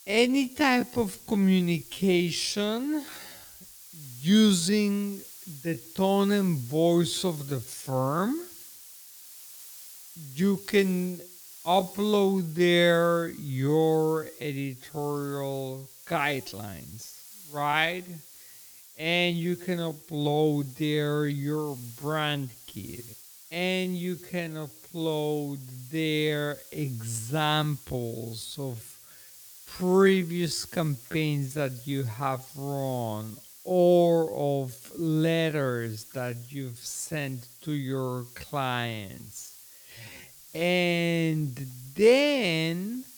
any type of communication using the tone and voice of the firm. You can upload there your editorial guidelines, right? And you can upload there your brand kit, and you can upload there examples of previous campaigns that you have run or of letters that you've sent to your clients. And then